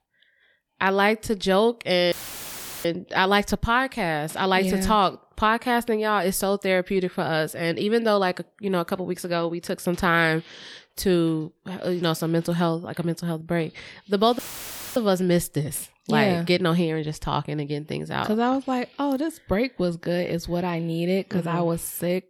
I like to joke and I like to podcast. I like yeah. to talk. Podcasting, y'all, is so therapeutic for us. And even though, like, you know, a couple of weeks ago, we took some time to, you know, some mental health, like a mental health break, the both of us missed this, like, yeah. getting on here and just talking and getting things out. Cause I was like, oh, this break was good. It's what I needed because mm-hmm. I was sick.